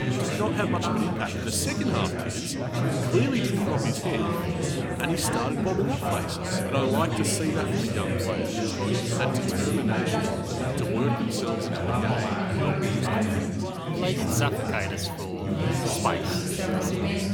Did not have much of an impact. The second half, Tiz, clearly didn't drop his head and he started bobbing up places. And I like to see that from a young player who's got that determination to work themselves into the game and not lose confidence. Well, they did suffocate us for space, didn't they, Sydney?